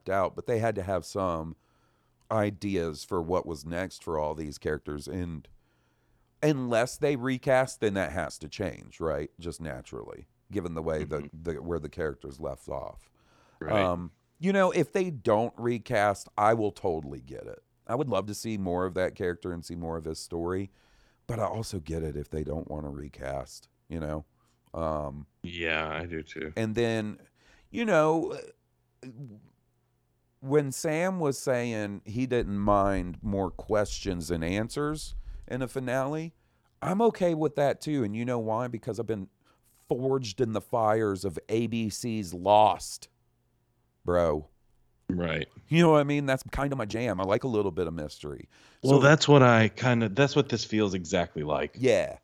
out, but they had to have some ideas for what was next for all these characters and unless they recast, then that has to change, right? Just naturally, given the way mm-hmm. the, the where the characters left off. Right. Um, you know, if they don't recast, I will totally get it. I would love to see more of that character and see more of his story but I also get it if they don't want to recast, you know. Um yeah, I do too. And then, you know, when Sam was saying he didn't mind more questions and answers in a finale, I'm okay with that too and you know why? Because I've been forged in the fires of ABC's Lost. Bro. Right. You know what I mean? That's kind of my jam. I like a little bit of mystery. So well that's what i kind of that's what this feels exactly like yeah